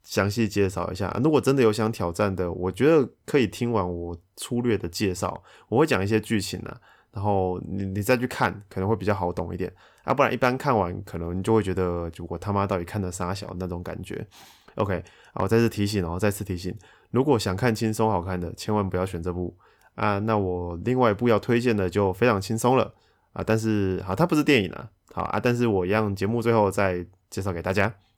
详细介绍一下，如果真的有想挑战的，我觉得可以听完我粗略的介绍，我会讲一些剧情啊，然后你你再去看，可能会比较好懂一点。啊，不然一般看完可能就会觉得，我他妈到底看的啥小那种感觉。OK，好、啊、我再次提醒哦、喔，再次提醒，如果想看轻松好看的，千万不要选这部啊。那我另外一部要推荐的就非常轻松了啊，但是好，它不是电影啊，好啊，但是我一样节目最后再介绍给大家